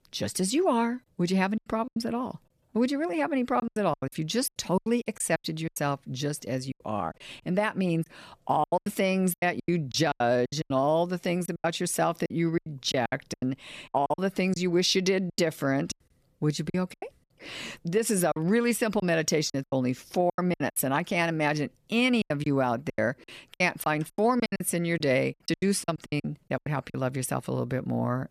just as you are, would you have any problems at all? Would you really have any problems at all if you just totally accepted yourself just as you are? And that means all the things that you judge and all the things about yourself that you reject and all the things you wish you did different, would you be okay? This is a really simple meditation. It's only four minutes. And I can't imagine any of you out there can't find four minutes in your day to do something that would help you love yourself a little bit more